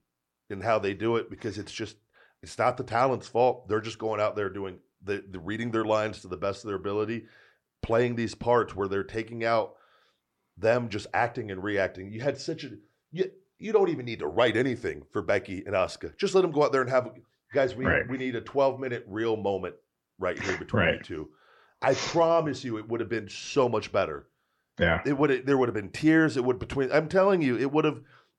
and how they do it because it's just it's not the talents fault they're just going out there doing the, the reading their lines to the best of their ability playing these parts where they're taking out them just acting and reacting you had such a you, you don't even need to write anything for becky and Asuka. just let them go out there and have guys we, right. we need a 12 minute real moment right here between right. the two. I promise you it would have been so much better. Yeah. It would have, there would have been tears. It would between I'm telling you, it would have